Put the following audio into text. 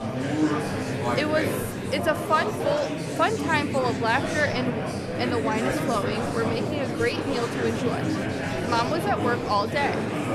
it was it's a fun full fun time full of laughter and and the wine is flowing we're making a great meal to enjoy the mom was at work all day